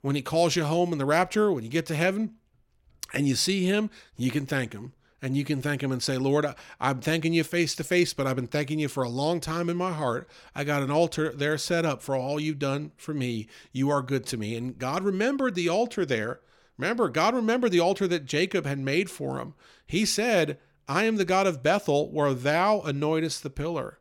when he calls you home in the rapture, when you get to heaven and you see him, you can thank him. And you can thank him and say, Lord, I'm thanking you face to face, but I've been thanking you for a long time in my heart. I got an altar there set up for all you've done for me. You are good to me. And God remembered the altar there. Remember, God remembered the altar that Jacob had made for him. He said, I am the God of Bethel, where thou anointest the pillar.